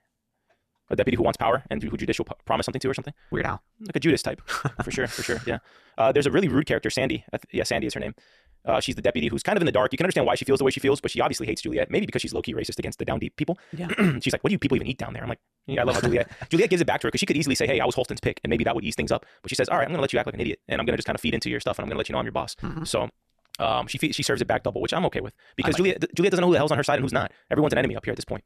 a deputy who wants power and who judicial p- promise something to or something. Weird Al, like a Judas type, for sure, for sure. Yeah, uh, there's a really rude character, Sandy. Uh, yeah, Sandy is her name. Uh, she's the deputy who's kind of in the dark. You can understand why she feels the way she feels, but she obviously hates Juliet. Maybe because she's low key racist against the down deep people. Yeah, she's like, "What do you people even eat down there?" I'm like, "Yeah, I love how Juliet." Juliet gives it back to her because she could easily say, "Hey, I was Holston's pick," and maybe that would ease things up. But she says, "All right, I'm gonna let you act like an idiot, and I'm gonna just kind of feed into your stuff, and I'm gonna let you know I'm your boss." Mm-hmm. So, um, she fe- she serves it back double, which I'm okay with because like juliet th- juliet doesn't know who the hell's on her side and who's not everyone's an enemy up here at this point